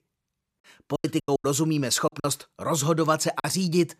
Politikou rozumíme schopnost rozhodovat se a řídit,